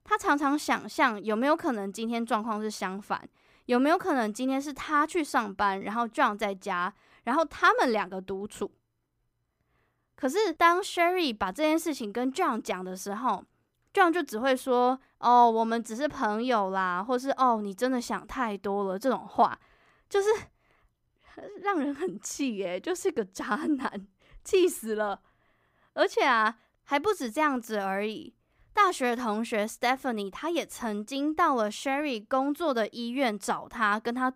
他常常想象有没有可能今天状况是相反，有没有可能今天是他去上班，然后 John 在家，然后他们两个独处。可是当 Sherry 把这件事情跟 John 讲的时候，John 就只会说：“哦，我们只是朋友啦，或是哦，你真的想太多了。”这种话就是让人很气耶，就是个渣男，气死了。而且啊，还不止这样子而已。大学同学 Stephanie，他也曾经到了 Sherry 工作的医院找他，跟他